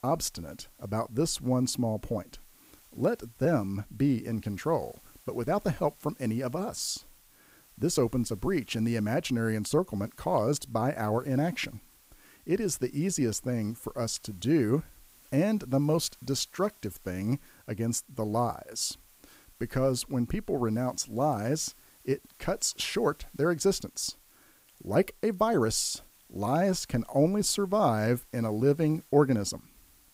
obstinate about this one small point. Let them be in control, but without the help from any of us. This opens a breach in the imaginary encirclement caused by our inaction. It is the easiest thing for us to do, and the most destructive thing against the lies, because when people renounce lies, it cuts short their existence. Like a virus, Lies can only survive in a living organism.